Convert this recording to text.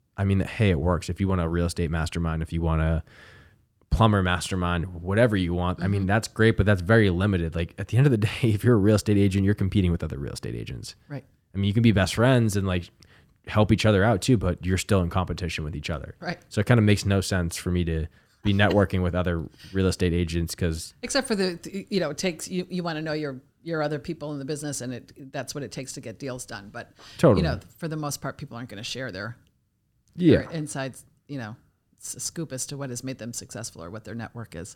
I mean, hey, it works if you want a real estate mastermind, if you want a plumber mastermind, whatever you want. Mm-hmm. I mean, that's great, but that's very limited. Like, at the end of the day, if you're a real estate agent, you're competing with other real estate agents, right? I mean, you can be best friends, and like help each other out too but you're still in competition with each other right so it kind of makes no sense for me to be networking with other real estate agents because except for the you know it takes you you want to know your your other people in the business and it that's what it takes to get deals done but totally. you know for the most part people aren't going to share their yeah insights you know scoop as to what has made them successful or what their network is